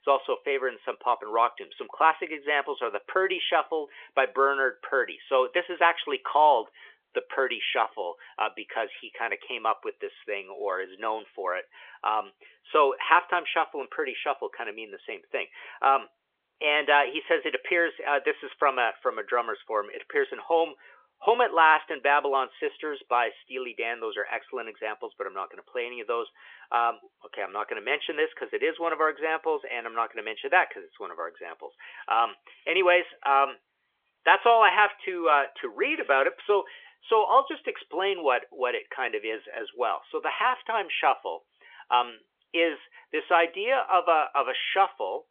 also a favorite in some pop and rock tunes. Some classic examples are the Purdy Shuffle by Bernard Purdy. So, this is actually called. The Purdy Shuffle, uh, because he kind of came up with this thing or is known for it. Um, so halftime shuffle and Purdy shuffle kind of mean the same thing. Um, and uh, he says it appears. Uh, this is from a from a drummer's form. It appears in Home, Home at Last, and Babylon Sisters by Steely Dan. Those are excellent examples. But I'm not going to play any of those. Um, okay, I'm not going to mention this because it is one of our examples, and I'm not going to mention that because it's one of our examples. Um, anyways, um, that's all I have to uh, to read about it. So. So I'll just explain what what it kind of is as well. So the halftime shuffle um, is this idea of a of a shuffle